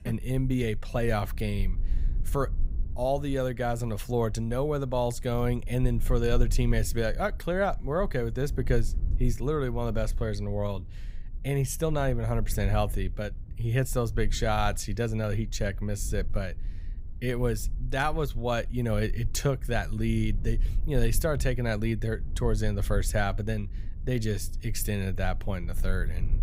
an NBA playoff game for all the other guys on the floor to know where the ball's going. And then for the other teammates to be like, oh, right, clear up. We're okay with this because he's literally one of the best players in the world. And he's still not even 100% healthy, but he hits those big shots. He does another heat check, misses it. But it was that was what, you know, it, it took that lead. They, you know, they started taking that lead there towards the end of the first half, but then they just extended at that point in the third. And,